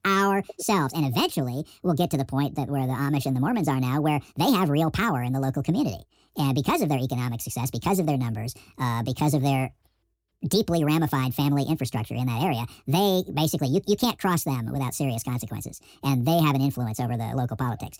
ourselves. and eventually we'll get to the point that where the Amish and the Mormons are now where they have real power in the local community and because of their economic success, because of their numbers, uh, because of their deeply ramified family infrastructure in that area they basically you you can't cross them without serious consequences and they have an influence over the local politics